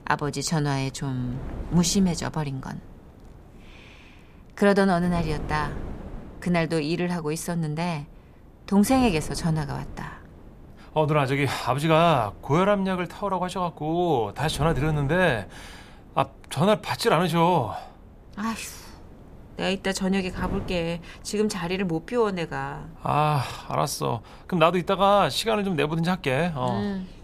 아버지 전화에 좀 무심해져 버린 건. 그러던 어느 날이었다. 그날도 일을 하고 있었는데 동생에게서 전화가 왔다. 어, 누나 저기 아버지가 고혈압 약을 타오라고 하셔갖고 다시 전화 드렸는데 아, 전화 를 받질 않으셔. 아휴, 내가 이따 저녁에 가볼게. 지금 자리를 못비워 내가. 아, 알았어. 그럼 나도 이따가 시간을 좀 내보든지 할게. 어. 응.